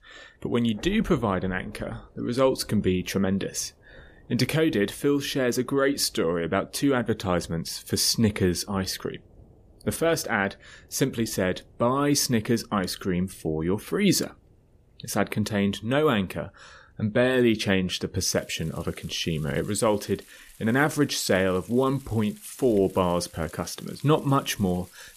But when you do provide an anchor, the results can be tremendous. In decoded, Phil shares a great story about two advertisements for Snickers ice cream. The first ad simply said, "Buy Snickers ice cream for your freezer." This ad contained no anchor and barely changed the perception of a consumer. It resulted in an average sale of 1.4 bars per customer, not much more